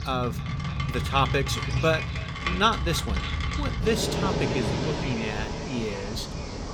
of the topics, but not this one. What this topic is looking at is